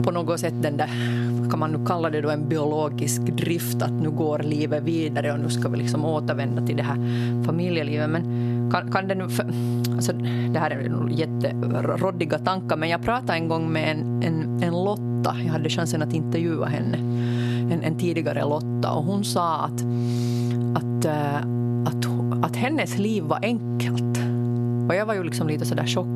på något sätt den där, kan man nu kalla det då, en biologisk drift att nu går livet vidare och nu ska vi liksom återvända till det här familjelivet. Kan, kan det, alltså, det här är jätteråddiga tankar, men jag pratade en gång med en, en, en lot jag hade chansen att intervjua henne, en, en tidigare Lotta. och Hon sa att, att, att, att hennes liv var enkelt. Och jag var ju liksom lite så där